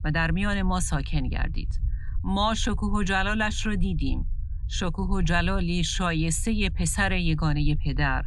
و در میان ما ساکن گردید ما شکوه و جلالش را دیدیم شکوه و جلالی شایسته ی پسر یگانه پدر